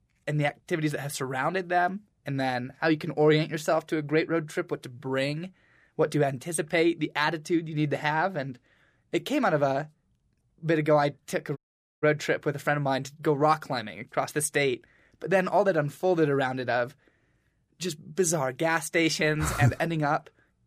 and the activities that have surrounded them and then how you can orient yourself to a great road trip what to bring what to anticipate the attitude you need to have and it came out of a bit ago i took a road trip with a friend of mine to go rock climbing across the state but then all that unfolded around it of just bizarre gas stations and ending up